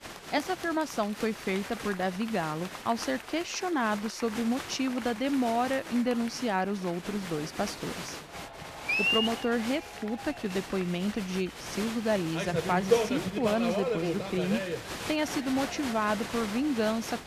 Essa afirmação foi feita por Davi Galo ao ser questionado sobre o motivo da demora em denunciar os outros dois pastores. O promotor refuta que o depoimento de Silvio Galiza, quase cinco anos depois do crime, tenha sido motivado por vingança